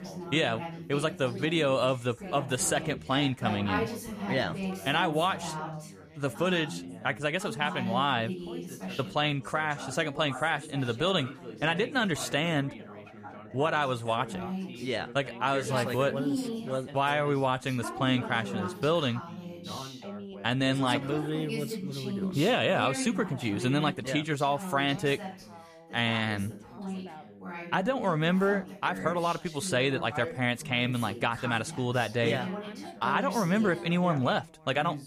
Yeah, it was like the video of the of the second plane coming in. Yeah, and I watched the footage because I guess it was happening live the plane crashed. the second plane crashed into the building and I didn't understand what I was watching. Yeah. Like I You're was like, like what, what is what why what are, are we watching, are watching this plane crash into this building? Yeah. And then is this like a movie, what's what are we doing? Yeah, yeah. I was super confused. And then like the yeah. teachers all frantic and I don't remember I've heard a lot of people say that like their parents came and like got them out of school that day. Yeah. I don't remember if anyone left. Like I don't